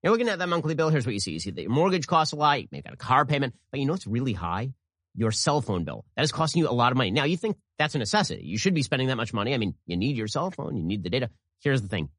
You're looking at that monthly bill. Here's what you see. You see that your mortgage costs a lot. You've got a car payment. But you know what's really high? Your cell phone bill. That is costing you a lot of money. Now, you think that's a necessity. You should be spending that much money. I mean, you need your cell phone. You need the data. Here's the thing.